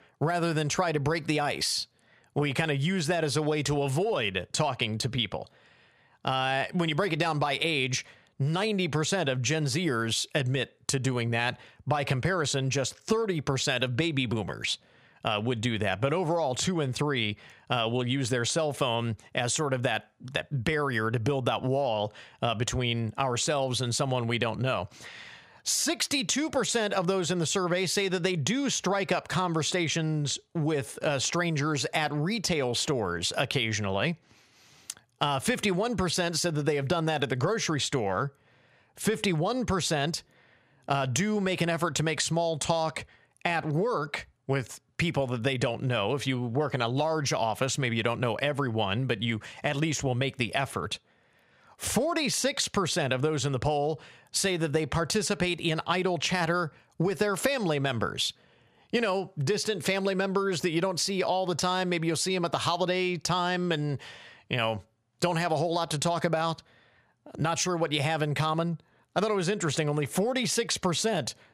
rather than try to break the ice. We kind of use that as a way to avoid talking to people. Uh, when you break it down by age, ninety percent of Gen Zers admit to doing that. By comparison, just thirty percent of baby boomers. Uh, would do that but overall two and three uh, will use their cell phone as sort of that that barrier to build that wall uh, between ourselves and someone we don't know sixty two percent of those in the survey say that they do strike up conversations with uh, strangers at retail stores occasionally fifty one percent said that they have done that at the grocery store fifty one percent do make an effort to make small talk at work with, People that they don't know. If you work in a large office, maybe you don't know everyone, but you at least will make the effort. 46% of those in the poll say that they participate in idle chatter with their family members. You know, distant family members that you don't see all the time. Maybe you'll see them at the holiday time and, you know, don't have a whole lot to talk about, not sure what you have in common. I thought it was interesting. Only